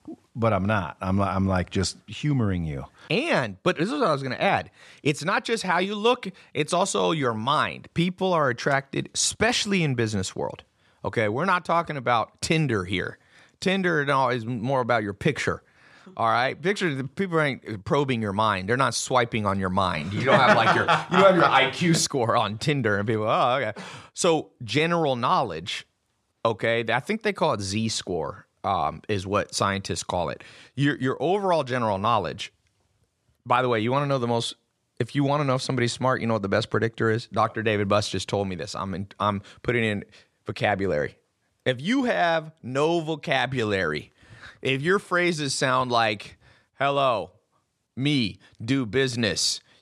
But I'm not. I'm, I'm like just humoring you. And, but this is what I was going to add. It's not just how you look. It's also your mind. People are attracted, especially in business world. Okay. We're not talking about Tinder here. Tinder is more about your picture. All right, picture the people ain't probing your mind. They're not swiping on your mind. You don't have like your, you don't have oh, your IQ God. score on Tinder and people, oh, okay. So, general knowledge, okay, I think they call it Z score, um, is what scientists call it. Your, your overall general knowledge, by the way, you wanna know the most, if you wanna know if somebody's smart, you know what the best predictor is? Dr. David Buss just told me this. I'm, in, I'm putting in vocabulary. If you have no vocabulary, if your phrases sound like, hello, me, do business,